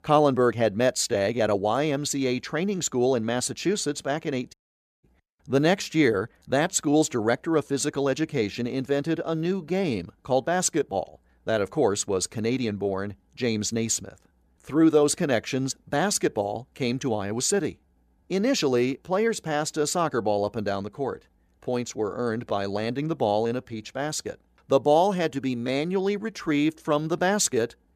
Kallenberg had met Stagg at a YMCA training school in Massachusetts back in 1890. The next year, that school's director of physical education invented a new game called basketball that, of course, was Canadian born James Naismith. Through those connections, basketball came to Iowa City. Initially, players passed a soccer ball up and down the court. Points were earned by landing the ball in a peach basket the ball had to be manually retrieved from the basket